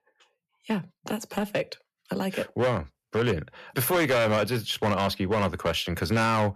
that's perfect. I like it. Wow brilliant before you go Emma, i just want to ask you one other question because now